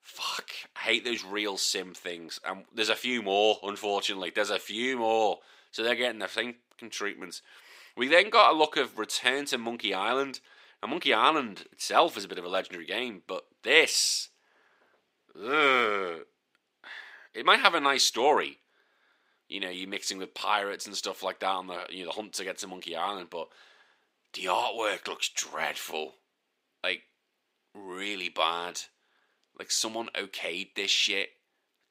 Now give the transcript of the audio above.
Fuck, I hate those real sim things. And um, there's a few more, unfortunately. There's a few more, so they're getting their fucking treatments. We then got a look of Return to Monkey Island, and Monkey Island itself is a bit of a legendary game, but this, ugh. It might have a nice story, you know. You're mixing with pirates and stuff like that on the you know the hunt to get to Monkey Island, but the artwork looks dreadful, like really bad. Like someone okayed this shit.